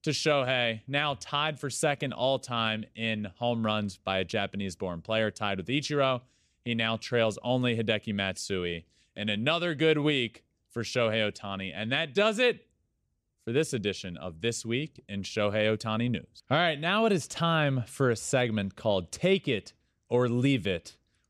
to Shohei. Now tied for second all time in home runs by a Japanese-born player tied with Ichiro. He now trails only Hideki Matsui. And another good week for Shohei Otani. And that does it for this edition of this week in Shohei Otani News. All right, now it is time for a segment called Take It or Leave It,